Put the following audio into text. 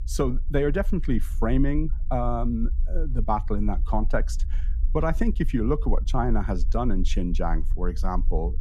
so they are definitely framing um, the battle in that context. But I think if you look at what China has done in Xinjiang, for example,